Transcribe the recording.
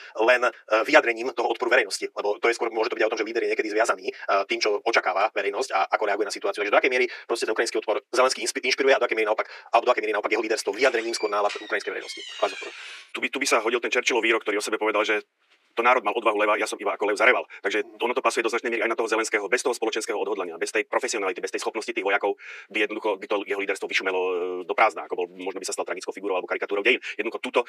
len vyjadrením toho odporu verejnosti. Lebo to je skôr, môže to byť aj o tom, že líder je niekedy zviazaný tým, čo očakáva verejnosť a ako reaguje na situáciu. Takže do akej miery proste ten ukrajinský otvor Zelensky inspi- inšpiruje a do akej miery naopak alebo do akej miery naopak jeho líderstvo vyjadrením skôr nálad v ukrajinskej verejnosti. Klasov, tu by, tu by sa hodil ten Churchillov výrok, ktorý o sebe povedal, že to národ mal odvahu leva, ja som iba ako lev zareval. Takže ono to pasuje do značnej miery aj na toho Zelenského. Bez toho spoločenského odhodlania, bez tej profesionality, bez tej schopnosti tých vojakov, by jednoducho by to jeho líderstvo vyšumelo do prázdna, ako bol, možno by sa stal tragickou figurou alebo karikatúrou dejin. Jednoducho túto